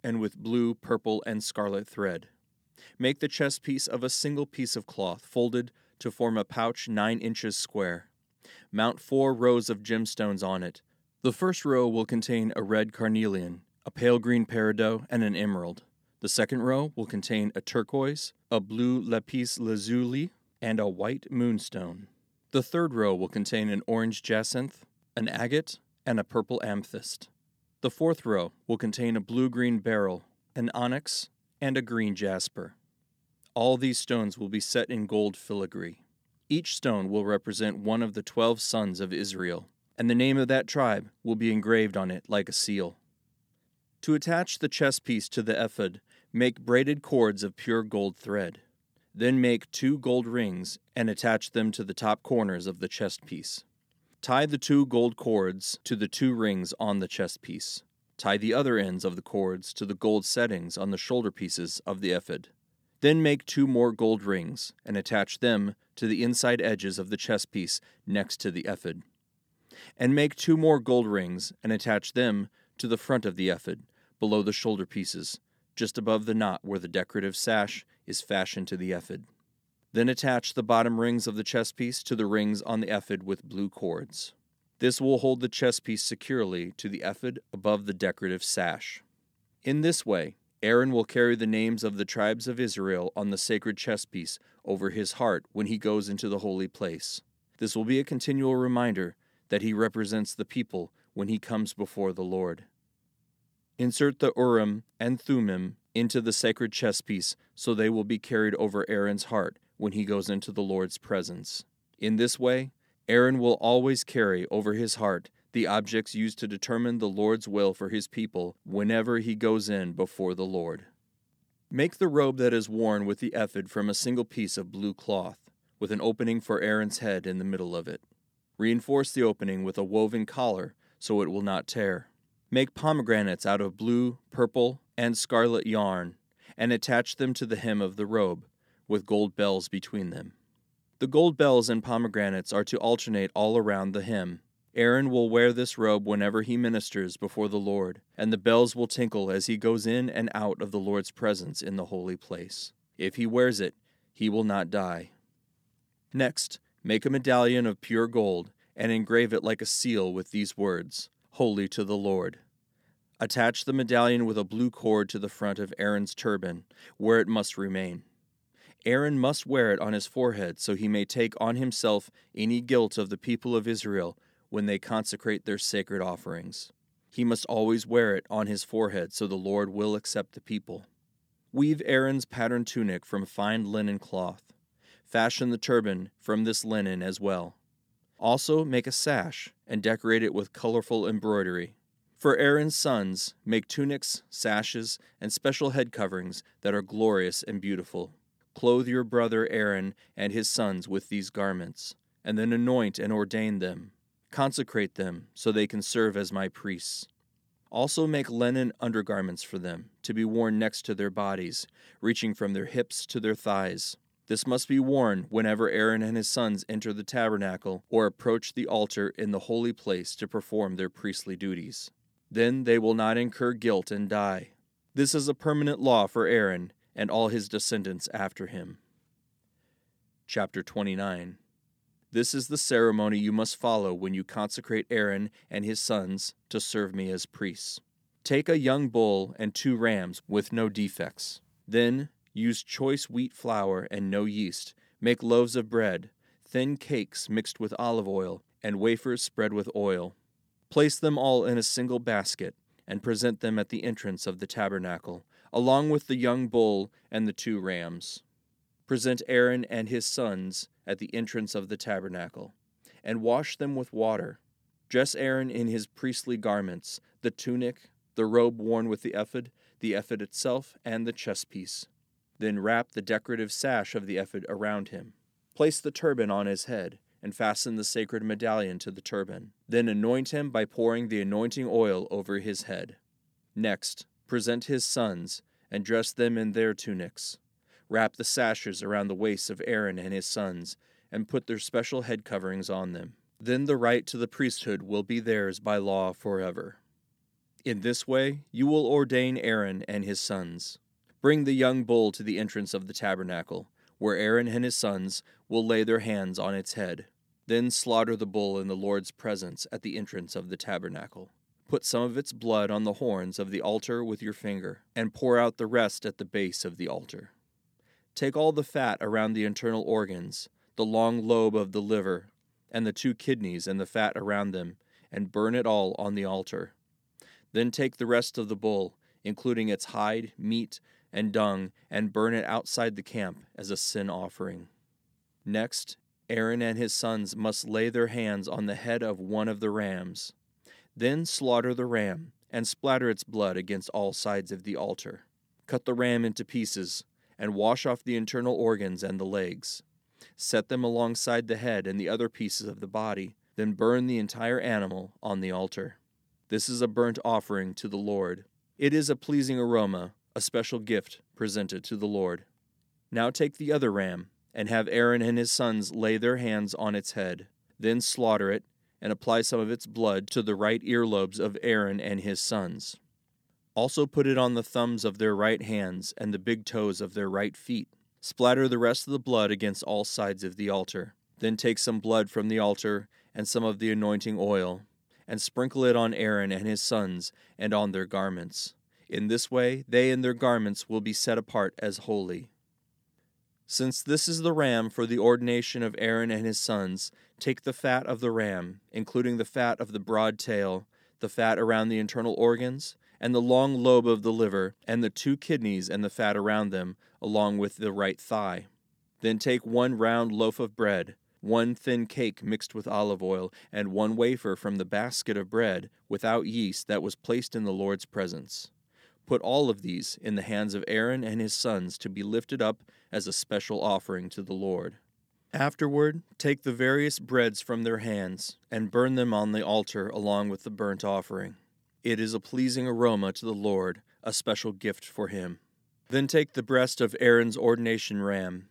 and with blue, purple, and scarlet thread. Make the chest piece of a single piece of cloth folded to form a pouch nine inches square. Mount four rows of gemstones on it. The first row will contain a red carnelian, a pale green peridot, and an emerald. The second row will contain a turquoise, a blue lapis lazuli, and a white moonstone. The third row will contain an orange jacinth, an agate. And a purple amethyst. The fourth row will contain a blue-green beryl, an onyx, and a green jasper. All these stones will be set in gold filigree. Each stone will represent one of the twelve sons of Israel, and the name of that tribe will be engraved on it like a seal. To attach the chest piece to the ephod, make braided cords of pure gold thread. Then make two gold rings and attach them to the top corners of the chest piece. Tie the two gold cords to the two rings on the chest piece. Tie the other ends of the cords to the gold settings on the shoulder pieces of the ephod. Then make two more gold rings and attach them to the inside edges of the chest piece next to the ephod. And make two more gold rings and attach them to the front of the ephod below the shoulder pieces, just above the knot where the decorative sash is fashioned to the ephod. Then attach the bottom rings of the chess piece to the rings on the ephod with blue cords. This will hold the chess piece securely to the ephod above the decorative sash. In this way, Aaron will carry the names of the tribes of Israel on the sacred chess piece over his heart when he goes into the holy place. This will be a continual reminder that he represents the people when he comes before the Lord. Insert the Urim and Thummim into the sacred chess piece so they will be carried over Aaron's heart. When he goes into the Lord's presence. In this way, Aaron will always carry over his heart the objects used to determine the Lord's will for his people whenever he goes in before the Lord. Make the robe that is worn with the ephod from a single piece of blue cloth, with an opening for Aaron's head in the middle of it. Reinforce the opening with a woven collar so it will not tear. Make pomegranates out of blue, purple, and scarlet yarn, and attach them to the hem of the robe. With gold bells between them. The gold bells and pomegranates are to alternate all around the hymn. Aaron will wear this robe whenever he ministers before the Lord, and the bells will tinkle as he goes in and out of the Lord's presence in the holy place. If he wears it, he will not die. Next, make a medallion of pure gold and engrave it like a seal with these words Holy to the Lord. Attach the medallion with a blue cord to the front of Aaron's turban, where it must remain. Aaron must wear it on his forehead so he may take on himself any guilt of the people of Israel when they consecrate their sacred offerings. He must always wear it on his forehead so the Lord will accept the people. Weave Aaron's patterned tunic from fine linen cloth. Fashion the turban from this linen as well. Also make a sash and decorate it with colorful embroidery. For Aaron's sons make tunics, sashes, and special head coverings that are glorious and beautiful. Clothe your brother Aaron and his sons with these garments, and then anoint and ordain them. Consecrate them, so they can serve as my priests. Also make linen undergarments for them, to be worn next to their bodies, reaching from their hips to their thighs. This must be worn whenever Aaron and his sons enter the tabernacle or approach the altar in the holy place to perform their priestly duties. Then they will not incur guilt and die. This is a permanent law for Aaron. And all his descendants after him. Chapter 29. This is the ceremony you must follow when you consecrate Aaron and his sons to serve me as priests. Take a young bull and two rams with no defects. Then use choice wheat flour and no yeast. Make loaves of bread, thin cakes mixed with olive oil, and wafers spread with oil. Place them all in a single basket, and present them at the entrance of the tabernacle along with the young bull and the two rams present aaron and his sons at the entrance of the tabernacle and wash them with water dress aaron in his priestly garments the tunic the robe worn with the ephod the ephod itself and the chest piece then wrap the decorative sash of the ephod around him place the turban on his head and fasten the sacred medallion to the turban then anoint him by pouring the anointing oil over his head next Present his sons, and dress them in their tunics. Wrap the sashes around the waists of Aaron and his sons, and put their special head coverings on them. Then the right to the priesthood will be theirs by law forever. In this way you will ordain Aaron and his sons. Bring the young bull to the entrance of the tabernacle, where Aaron and his sons will lay their hands on its head. Then slaughter the bull in the Lord's presence at the entrance of the tabernacle. Put some of its blood on the horns of the altar with your finger, and pour out the rest at the base of the altar. Take all the fat around the internal organs, the long lobe of the liver, and the two kidneys and the fat around them, and burn it all on the altar. Then take the rest of the bull, including its hide, meat, and dung, and burn it outside the camp as a sin offering. Next, Aaron and his sons must lay their hands on the head of one of the rams. Then slaughter the ram and splatter its blood against all sides of the altar. Cut the ram into pieces and wash off the internal organs and the legs. Set them alongside the head and the other pieces of the body. Then burn the entire animal on the altar. This is a burnt offering to the Lord. It is a pleasing aroma, a special gift presented to the Lord. Now take the other ram and have Aaron and his sons lay their hands on its head. Then slaughter it and apply some of its blood to the right earlobes of Aaron and his sons also put it on the thumbs of their right hands and the big toes of their right feet splatter the rest of the blood against all sides of the altar then take some blood from the altar and some of the anointing oil and sprinkle it on Aaron and his sons and on their garments in this way they and their garments will be set apart as holy since this is the ram for the ordination of Aaron and his sons, take the fat of the ram, including the fat of the broad tail, the fat around the internal organs, and the long lobe of the liver, and the two kidneys and the fat around them, along with the right thigh. Then take one round loaf of bread, one thin cake mixed with olive oil, and one wafer from the basket of bread, without yeast, that was placed in the Lord's presence. Put all of these in the hands of Aaron and his sons to be lifted up as a special offering to the Lord. Afterward, take the various breads from their hands and burn them on the altar along with the burnt offering. It is a pleasing aroma to the Lord, a special gift for him. Then take the breast of Aaron's ordination ram